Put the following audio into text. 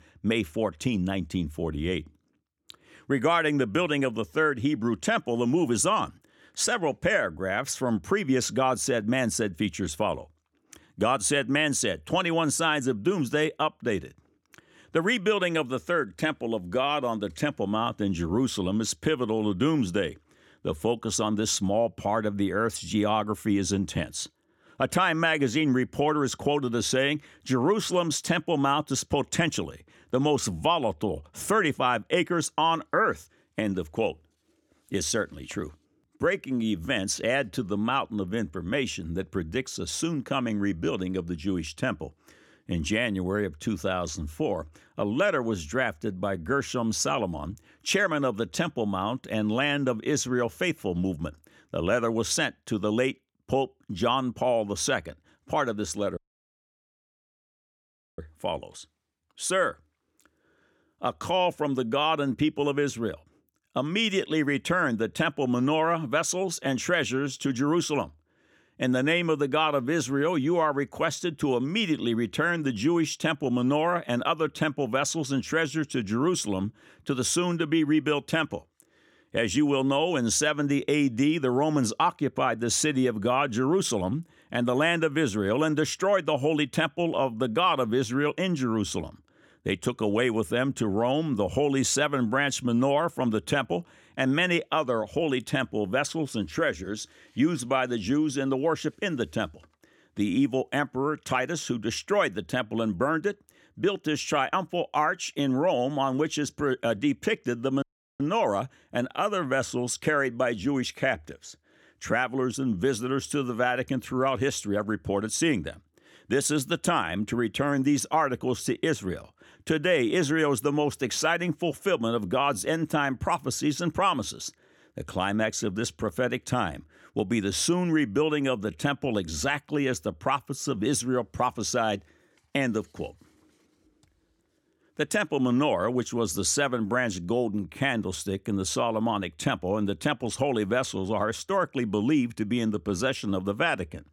May 14, 1948. Regarding the building of the third Hebrew temple, the move is on. Several paragraphs from previous God Said, Man Said features follow. God Said, Man Said, 21 Signs of Doomsday, updated. The rebuilding of the third temple of God on the Temple Mount in Jerusalem is pivotal to doomsday. The focus on this small part of the earth's geography is intense. A Time magazine reporter is quoted as saying, Jerusalem's Temple Mount is potentially the most volatile 35 acres on earth. End of quote. It's certainly true. Breaking events add to the mountain of information that predicts a soon coming rebuilding of the Jewish temple. In January of 2004, a letter was drafted by Gershom Salomon, chairman of the Temple Mount and Land of Israel Faithful Movement. The letter was sent to the late Pope John Paul II. Part of this letter follows Sir, a call from the God and people of Israel. Immediately return the Temple menorah vessels and treasures to Jerusalem. In the name of the God of Israel, you are requested to immediately return the Jewish temple menorah and other temple vessels and treasures to Jerusalem to the soon to be rebuilt temple. As you will know, in 70 AD, the Romans occupied the city of God, Jerusalem, and the land of Israel and destroyed the holy temple of the God of Israel in Jerusalem. They took away with them to Rome the holy seven branch menorah from the temple and many other holy temple vessels and treasures used by the Jews in the worship in the temple. The evil emperor Titus, who destroyed the temple and burned it, built his triumphal arch in Rome on which is pre- uh, depicted the menorah and other vessels carried by Jewish captives. Travelers and visitors to the Vatican throughout history have reported seeing them. This is the time to return these articles to Israel. Today Israel is the most exciting fulfillment of God's end-time prophecies and promises. The climax of this prophetic time will be the soon rebuilding of the temple exactly as the prophets of Israel prophesied end of quote. The temple menorah, which was the seven-branched golden candlestick in the Solomonic temple and the temple's holy vessels are historically believed to be in the possession of the Vatican.